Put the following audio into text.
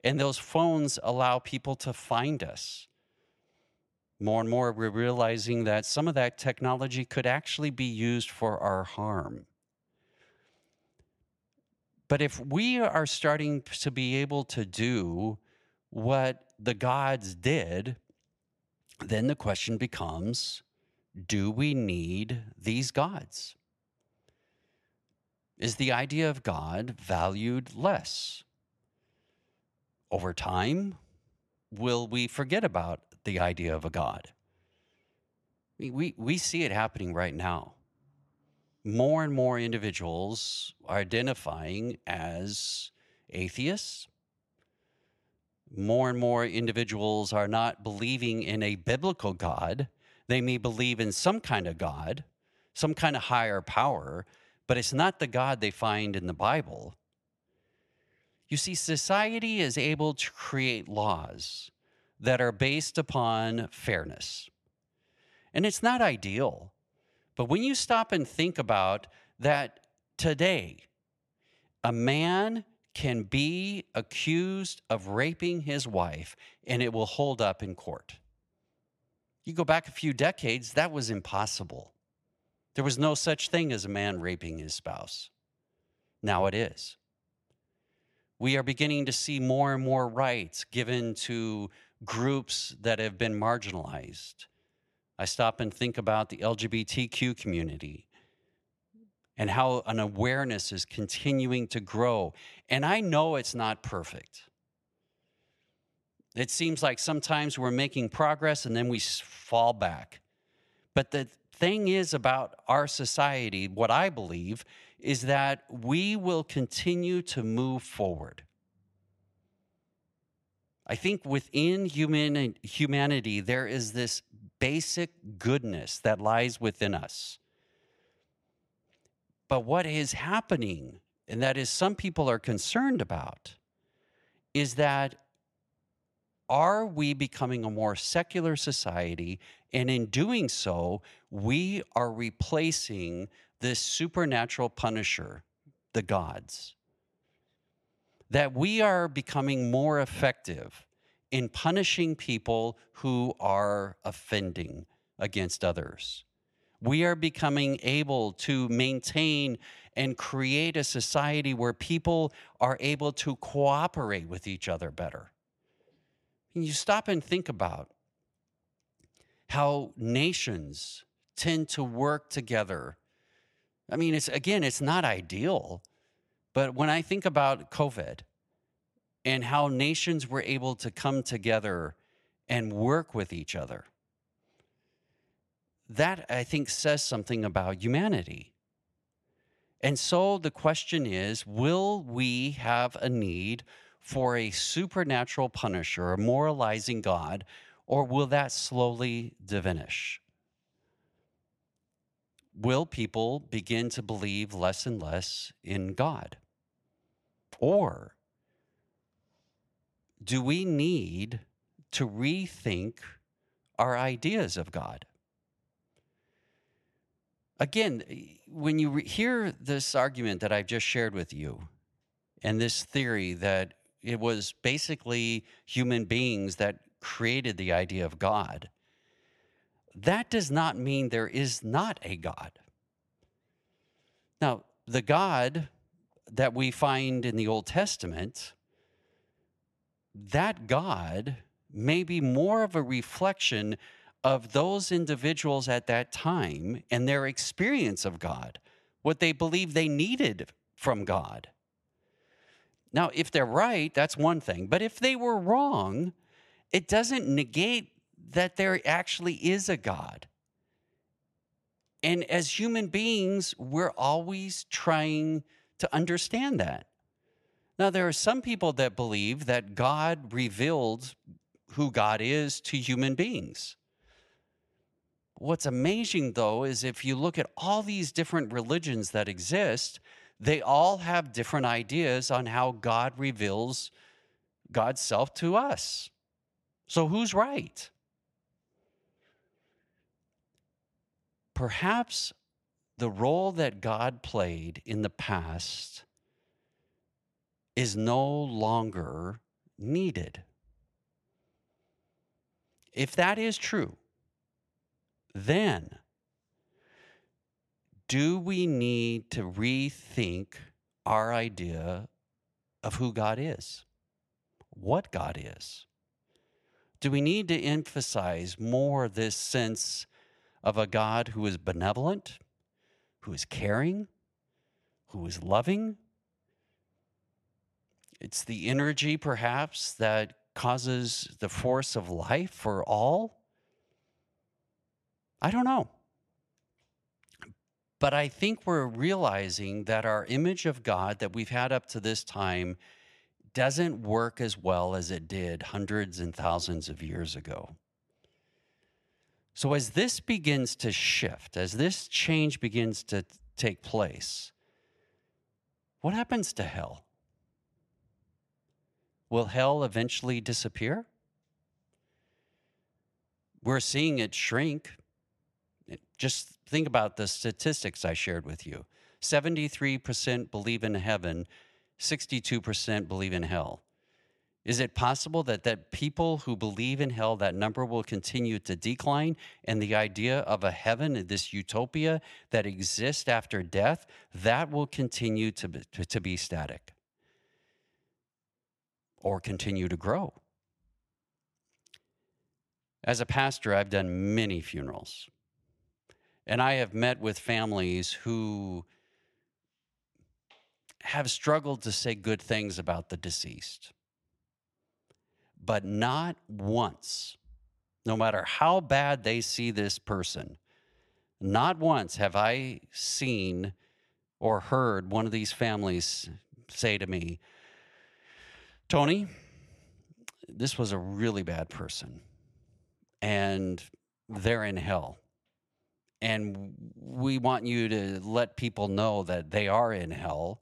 and those phones allow people to find us. More and more, we're realizing that some of that technology could actually be used for our harm. But if we are starting to be able to do what the gods did, then the question becomes do we need these gods? Is the idea of God valued less? Over time, will we forget about the idea of a God? We, we see it happening right now. More and more individuals are identifying as atheists. More and more individuals are not believing in a biblical God. They may believe in some kind of God, some kind of higher power, but it's not the God they find in the Bible. You see, society is able to create laws that are based upon fairness. And it's not ideal. But when you stop and think about that today, a man can be accused of raping his wife and it will hold up in court. You go back a few decades, that was impossible. There was no such thing as a man raping his spouse. Now it is. We are beginning to see more and more rights given to groups that have been marginalized. I stop and think about the LGBTQ community and how an awareness is continuing to grow and I know it's not perfect. It seems like sometimes we're making progress and then we fall back. But the thing is about our society what I believe is that we will continue to move forward. I think within human humanity there is this Basic goodness that lies within us. But what is happening, and that is some people are concerned about, is that are we becoming a more secular society? And in doing so, we are replacing this supernatural punisher, the gods. That we are becoming more effective. In punishing people who are offending against others, we are becoming able to maintain and create a society where people are able to cooperate with each other better. You stop and think about how nations tend to work together. I mean, it's, again, it's not ideal, but when I think about COVID, and how nations were able to come together and work with each other. That, I think, says something about humanity. And so the question is will we have a need for a supernatural punisher, a moralizing God, or will that slowly diminish? Will people begin to believe less and less in God? Or do we need to rethink our ideas of God? Again, when you hear this argument that I've just shared with you and this theory that it was basically human beings that created the idea of God, that does not mean there is not a God. Now, the God that we find in the Old Testament. That God may be more of a reflection of those individuals at that time and their experience of God, what they believe they needed from God. Now, if they're right, that's one thing. But if they were wrong, it doesn't negate that there actually is a God. And as human beings, we're always trying to understand that. Now, there are some people that believe that God revealed who God is to human beings. What's amazing, though, is if you look at all these different religions that exist, they all have different ideas on how God reveals God's self to us. So, who's right? Perhaps the role that God played in the past. Is no longer needed. If that is true, then do we need to rethink our idea of who God is? What God is? Do we need to emphasize more this sense of a God who is benevolent, who is caring, who is loving? It's the energy, perhaps, that causes the force of life for all. I don't know. But I think we're realizing that our image of God that we've had up to this time doesn't work as well as it did hundreds and thousands of years ago. So, as this begins to shift, as this change begins to t- take place, what happens to hell? will hell eventually disappear we're seeing it shrink just think about the statistics i shared with you 73% believe in heaven 62% believe in hell is it possible that, that people who believe in hell that number will continue to decline and the idea of a heaven this utopia that exists after death that will continue to be, to be static or continue to grow. As a pastor, I've done many funerals. And I have met with families who have struggled to say good things about the deceased. But not once, no matter how bad they see this person, not once have I seen or heard one of these families say to me, Tony, this was a really bad person, and they're in hell. And we want you to let people know that they are in hell